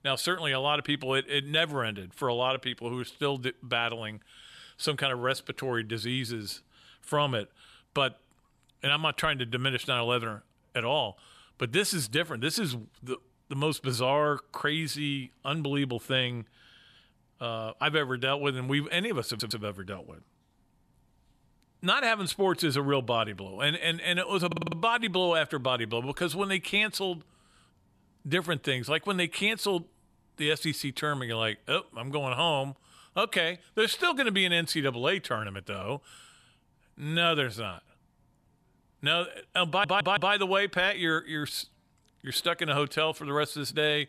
Now, certainly, a lot of people it, it never ended for a lot of people who are still di- battling some kind of respiratory diseases from it. But, and I'm not trying to diminish nine eleven at all, but this is different. This is the the most bizarre, crazy, unbelievable thing uh, I've ever dealt with, and we any of us have ever dealt with. Not having sports is a real body blow, and and and it was a body blow after body blow because when they canceled different things, like when they canceled the SEC tournament, you're like, oh, I'm going home. Okay, there's still going to be an NCAA tournament, though. No, there's not. No, oh, by the way, Pat, you're you're you're stuck in a hotel for the rest of this day,